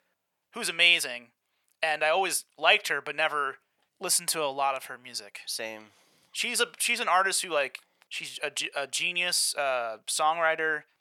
who's amazing. And I always liked her, but never listened to a lot of her music. Same. She's a she's an artist who, like, she's a, a genius uh, songwriter